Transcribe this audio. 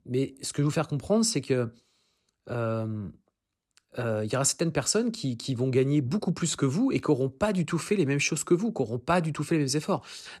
mais ce que je veux faire comprendre, c'est que... Il euh, euh, y aura certaines personnes qui, qui vont gagner beaucoup plus que vous et qui n'auront pas du tout fait les mêmes choses que vous, qui n'auront pas du tout fait les mêmes efforts.